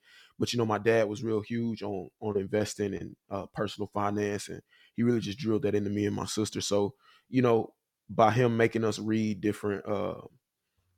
But you know, my dad was real huge on on investing and in, uh, personal finance, and he really just drilled that into me and my sister. So, you know, by him making us read different, uh,